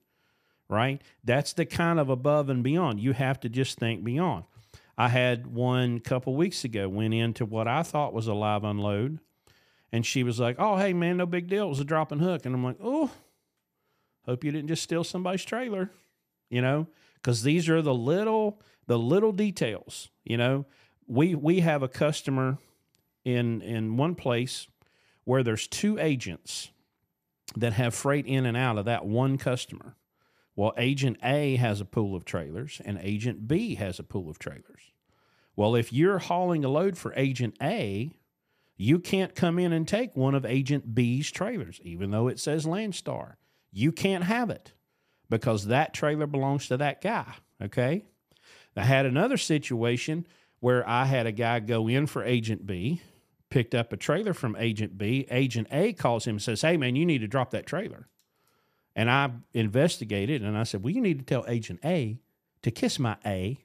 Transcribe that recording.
Right. That's the kind of above and beyond. You have to just think beyond i had one couple weeks ago went into what i thought was a live unload and she was like oh hey man no big deal it was a dropping hook and i'm like oh hope you didn't just steal somebody's trailer you know because these are the little the little details you know we we have a customer in in one place where there's two agents that have freight in and out of that one customer well, Agent A has a pool of trailers and Agent B has a pool of trailers. Well, if you're hauling a load for Agent A, you can't come in and take one of Agent B's trailers, even though it says Landstar. You can't have it because that trailer belongs to that guy. Okay. I had another situation where I had a guy go in for Agent B, picked up a trailer from Agent B. Agent A calls him and says, Hey, man, you need to drop that trailer and i investigated and i said well you need to tell agent a to kiss my a